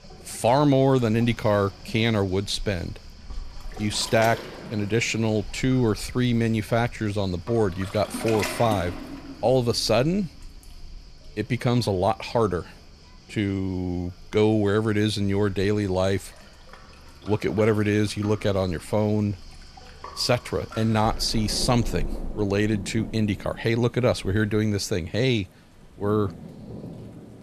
far more than IndyCar can or would spend. You stack an additional two or three manufacturers on the board, you've got four or five. All of a sudden, it becomes a lot harder to go wherever it is in your daily life, look at whatever it is you look at on your phone, et cetera, and not see something related to IndyCar. Hey, look at us! We're here doing this thing. Hey, we're